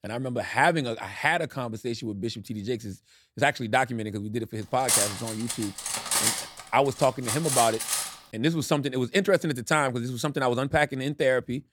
And I remember having a, I had a conversation with Bishop T.D. Jakes. It's, it's actually documented because we did it for his podcast. It's on YouTube. And I was talking to him about it. And this was something, it was interesting at the time, because this was something I was unpacking in therapy